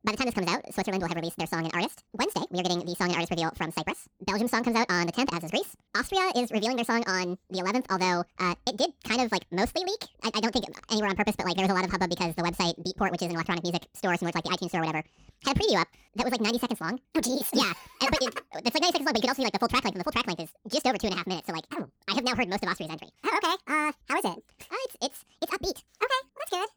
by the time this comes out, Switzerland will have released their song and artist. Wednesday, we are getting the song and artist reveal from Cyprus. Belgium's song comes out on the 10th, as is Greece. Austria is revealing their song on the 11th, although uh, it did kind of like mostly leak. I, I don't think anywhere on purpose, but like there was a lot of hubbub because the website Beatport, which is an electronic music store similar to like the iTunes Store or whatever, had a preview up that was like ninety seconds long. Oh, jeez. Yeah, and, but that's it, like ninety seconds long. But you could also see like the full track length, and the full track length is just over two and a half minutes. So like, oh. I have now heard most of Austria's entry. Oh, okay. Uh, how is it? Uh, it's it's it's upbeat. Okay, well that's good